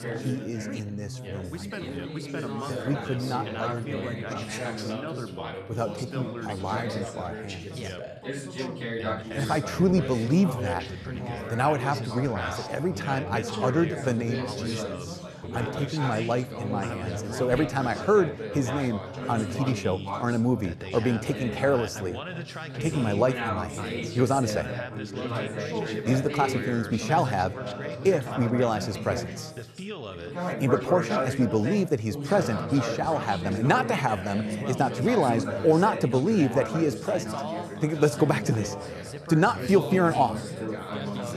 he is in this room right now, that we could not utter the name Jesus without taking our lives into our hands and if i truly believed that then i would have to realize that every time i uttered the name jesus i'm taking my life in my hands and so every time i heard his name on a tv show or in a movie or being taken carelessly I'm taking my life in my hands he goes on to say these are the classic feelings we shall have if we realize his presence in proportion as we believe that he is present, we shall have them. And not to have them is not to realize or not to believe that He is present. Think of, let's go back to this. To not feel fear and awe